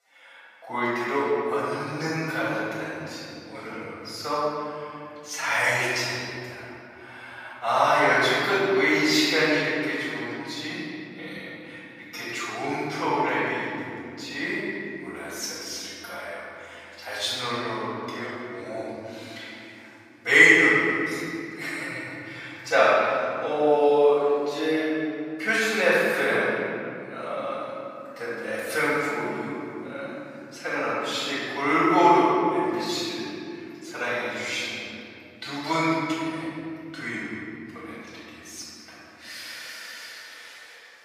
골디로 얼른 갈아탄 지 오늘로써 4일째입니다 아, 여지껏 왜이 시간이 이렇게 좋은지 예, 이렇게 좋은 프로그램이 있는지 몰랐었을까요 자주 놀러 올게요 어. 매일 놀러 오세요. 자, 어, 이제 표준 FM, 어, 그 다음에 FM4U, 어, 상관없이 골고루 MBC를 사랑해 주시는 두 분께, 두유 보내드리겠습니다.